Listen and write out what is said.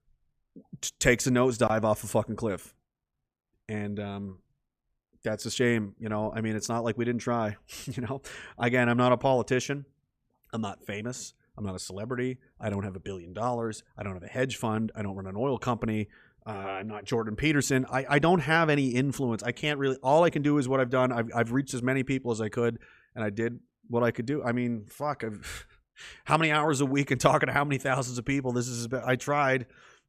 t- takes a nosedive off a fucking cliff and um that's a shame you know i mean it's not like we didn't try you know again i'm not a politician i'm not famous i'm not a celebrity i don't have a billion dollars i don't have a hedge fund i don't run an oil company uh, I'm not Jordan Peterson. I, I don't have any influence. I can't really. All I can do is what I've done. I've I've reached as many people as I could, and I did what I could do. I mean, fuck. I've, how many hours a week and talking to how many thousands of people? This is. I tried.